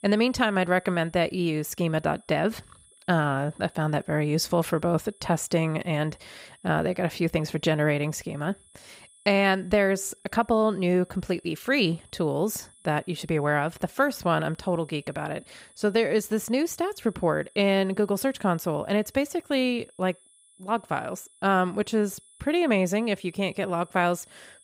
in the meantime i'd recommend that you use schema.dev uh, i found that very useful for both testing and uh, they got a few things for generating schema and there's a couple new completely free tools that you should be aware of. The first one, I'm total geek about it. So there is this new stats report in Google Search Console, and it's basically like, log files um, which is pretty amazing if you can't get log files